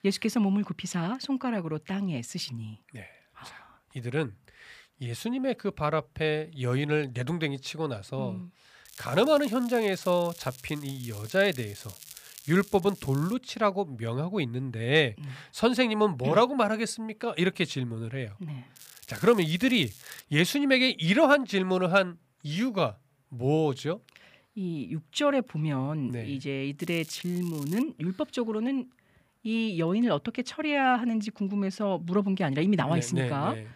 예수께서 몸을 굽히사 손가락으로 땅에 쓰시니. 네. 이들은 예수님의 그발 앞에 여인을 내동댕이 치고 나서 음. 가늠하는 현장에서 잡힌 이 여자에 대해서 율법은 돌로 치라고 명하고 있는데 음. 선생님은 뭐라고 네. 말하겠습니까? 이렇게 질문을 해요. 네. 자 그러면 이들이 예수님에게 이러한 질문을 한 이유가 뭐죠? 이 육절에 보면 네. 이제 이들의 질문은 율법적으로는 이 여인을 어떻게 처리해야 하는지 궁금해서 물어본 게 아니라 이미 나와 네. 있습니까 네.